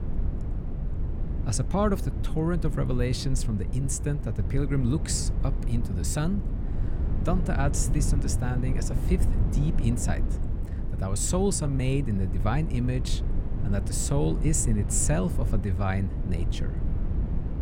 As a part of the torrent of revelations from the instant that the pilgrim looks up into the sun, Dante adds this understanding as a fifth deep insight, that our souls are made in the divine image and that the soul is in itself of a divine nature.